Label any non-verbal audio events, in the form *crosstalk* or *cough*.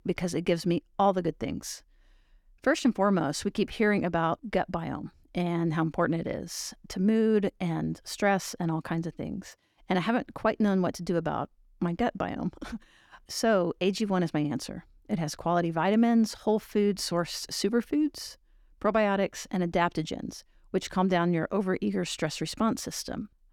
because it gives me all the good things. First and foremost, we keep hearing about gut biome and how important it is to mood and stress and all kinds of things. And I haven't quite known what to do about my gut biome. *laughs* so AG1 is my answer. It has quality vitamins, whole food sourced superfoods probiotics and adaptogens which calm down your overeager stress response system